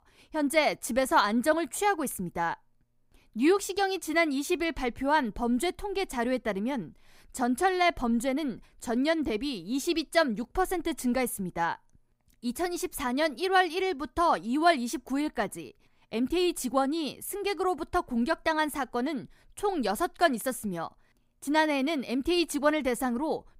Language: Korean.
현재 집에서 안정을 취하고 있습니다. 뉴욕시경이 지난 20일 발표한 범죄 통계 자료에 따르면 전철래 범죄는 전년 대비 22.6% 증가했습니다. 2024년 1월 1일부터 2월 29일까지 MTA 직원이 승객으로부터 공격당한 사건은 총 6건 있었으며, 지난해에는 MTA 직원을 대상으로